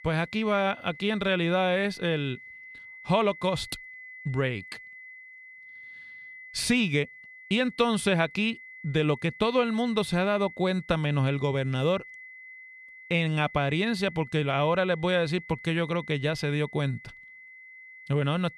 Pues aquí va, aquí en realidad es el Holocaust Break. Sigue, y entonces aquí de lo que todo el mundo se ha dado cuenta menos el gobernador en apariencia, porque ahora les voy a decir por qué yo creo que ya se dio cuenta. El bueno, gobernador no es